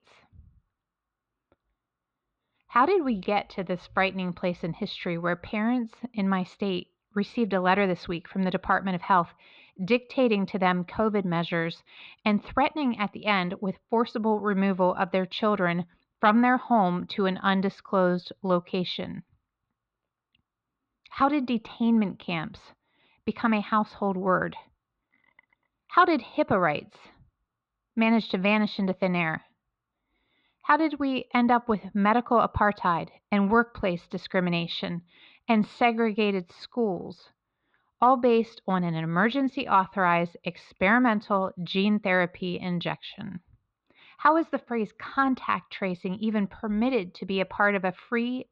How did we get to this frightening place in history where parents in my state received a letter this week from the Department of Health dictating to them COVID measures and threatening at the end with forcible removal of their children from their home to an undisclosed location? how did detainment camps become a household word? how did hipparites manage to vanish into thin air? how did we end up with medical apartheid and workplace discrimination and segregated schools, all based on an emergency authorized experimental gene therapy injection? how is the phrase contact tracing even permitted to be a part of a free